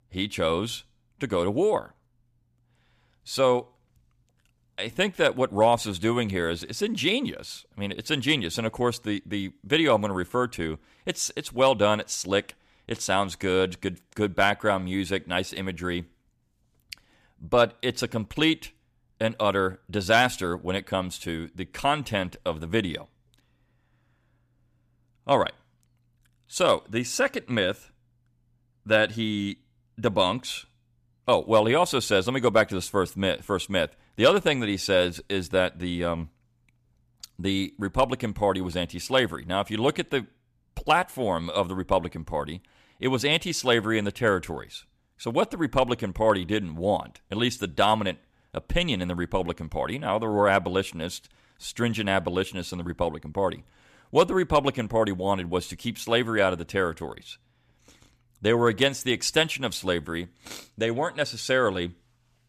he chose to go to war so i think that what ross is doing here is it's ingenious i mean it's ingenious and of course the, the video i'm going to refer to it's, it's well done it's slick it sounds good good, good background music nice imagery but it's a complete and utter disaster when it comes to the content of the video. All right. So the second myth that he debunks, oh, well, he also says, let me go back to this first myth first myth. The other thing that he says is that the um, the Republican Party was anti-slavery. Now, if you look at the platform of the Republican Party, it was anti-slavery in the territories. So, what the Republican Party didn't want, at least the dominant opinion in the Republican Party, now there were abolitionists, stringent abolitionists in the Republican Party. What the Republican Party wanted was to keep slavery out of the territories. They were against the extension of slavery. They weren't necessarily